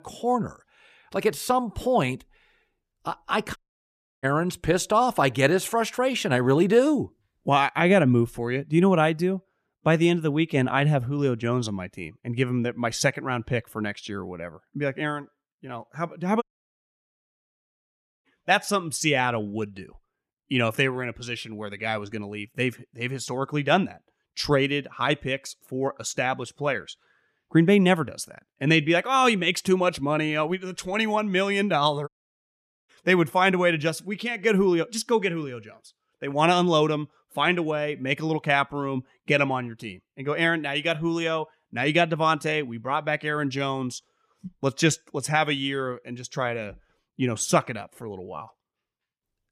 corner like at some point i, I kind aaron's pissed off i get his frustration i really do well, I, I got a move for you. Do you know what I'd do? By the end of the weekend, I'd have Julio Jones on my team and give him the, my second round pick for next year or whatever. And be like, Aaron, you know, how about, how about that's something Seattle would do, you know, if they were in a position where the guy was going to leave. They've they've historically done that, traded high picks for established players. Green Bay never does that, and they'd be like, oh, he makes too much money. Oh, we did the twenty one million dollars, they would find a way to just we can't get Julio. Just go get Julio Jones. They want to unload them, find a way, make a little cap room, get them on your team, and go. Aaron, now you got Julio, now you got Devonte. We brought back Aaron Jones. Let's just let's have a year and just try to, you know, suck it up for a little while.